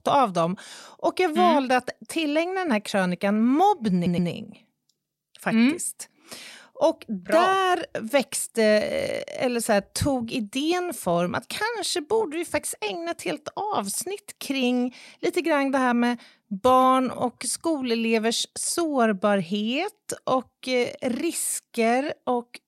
av dem. Och jag valde mm. att tillägna den här krönikan mobbning, faktiskt. Mm. Och där Bra. växte, eller så här, tog idén form att kanske borde vi faktiskt ägna ett helt avsnitt kring lite grann det här med barn och skolelevers sårbarhet och risker och